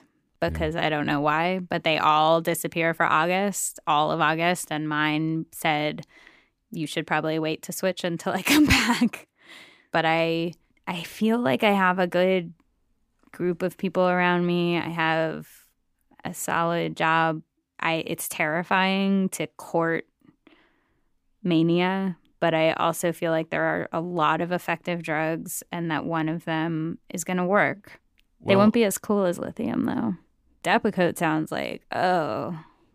because yeah. i don't know why but they all disappear for august all of august and mine said you should probably wait to switch until i come back but i i feel like i have a good Group of people around me. I have a solid job. I. It's terrifying to court mania, but I also feel like there are a lot of effective drugs, and that one of them is going to work. Well, they won't be as cool as lithium, though. Depakote sounds like oh,